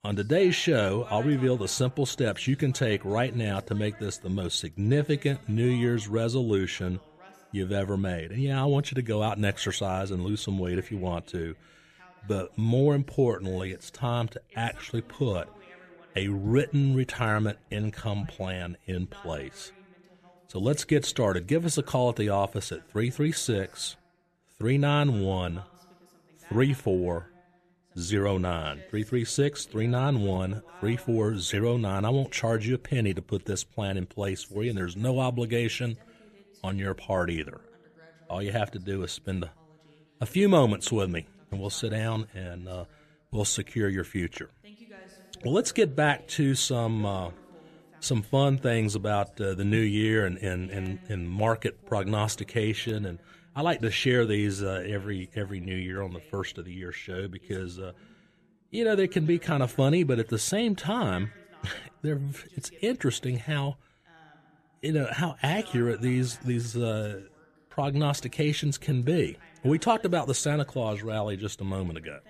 on today's show i'll reveal the simple steps you can take right now to make this the most significant new year's resolution you've ever made and yeah i want you to go out and exercise and lose some weight if you want to but more importantly it's time to actually put a written retirement income plan in place so let's get started give us a call at the office at 336 391 Zero nine three three six three nine one three four zero nine. I won't charge you a penny to put this plan in place for you, and there's no obligation on your part either. All you have to do is spend a, a few moments with me, and we'll sit down and uh, we'll secure your future. Well, let's get back to some uh, some fun things about uh, the new year and and and, and market prognostication and. I like to share these uh, every every New Year on the first of the year show because uh, you know they can be kind of funny, but at the same time, they're, it's interesting how you know how accurate these these uh, prognostications can be. We talked about the Santa Claus Rally just a moment ago.